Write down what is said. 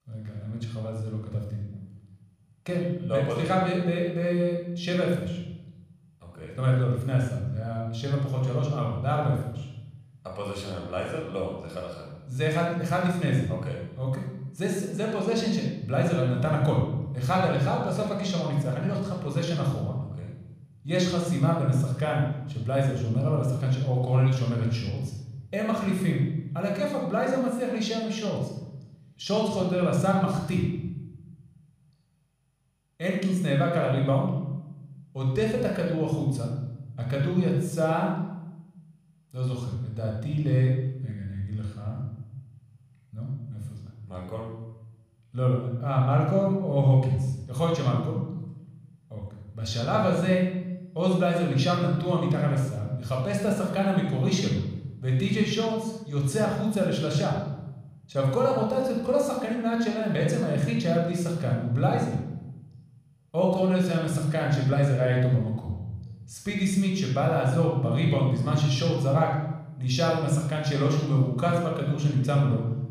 רגע, האמת שחבל שזה לא כתבתי. כן, לא ב- סליחה, בשבע ב- ב- ב- הפרש. Okay. זאת אומרת, לא, לפני הסל, זה היה 7 פחות 3, 4, בארבע הפרש. הפוזיישן על בלייזר? לא, זה אחד אחר. זה אחד, אחד לפני זה. אוקיי. Okay. Okay. זה, זה פוזיישן שבלייזר נתן הכל. אחד על אחד, בסוף okay. הכישרון ניצח. אני לוקח איתך פוזיישן אחורה. אוקיי. Okay. יש חסימה בין השחקן שבלייזר שומר עליו, השחקן שאור קורנל שומר את שורץ. הם מחליפים. על הכיפאק, בלייזר מצליח להישאר עם שורץ. שורץ חודר לסל, מחטיא. אנקינס נאבק על הריבאונד. עודף את הכדור החוצה, הכדור יצא, לא זוכר, את דעתי ל... רגע, אני אגיד לך... נו, לא, איפה זה? מלקולם? לא, לא. אה, מלקולם או הוקינס. יכול להיות שמלקולם. אוקיי. בשלב הזה, עוז בלייזר נשאר נטוע מתחת לסל, מחפש את השחקן המקורי שלו, וטי.ג'יי שורץ יוצא החוצה לשלשה. עכשיו, כל הרוטציות, כל השחקנים ליד שלהם, בעצם היחיד שהיה בלי שחקן הוא בלייזר. אור קורנלס היה עם השחקן שבלייזר היה איתו במקור, ספידי סמית שבא לעזור בריבון בזמן ששורט זרק, נשאר עם השחקן שלו שהוא מרוכז בכדור שנמצא מולו,